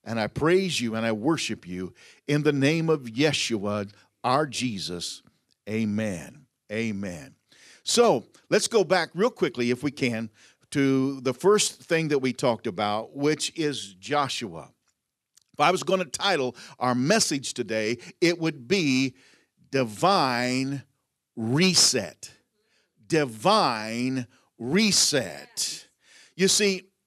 and I praise you and I worship you in the name of Yeshua, our Jesus. Amen. Amen. So let's go back real quickly, if we can. To the first thing that we talked about, which is Joshua. If I was gonna title our message today, it would be Divine Reset. Divine Reset. You see,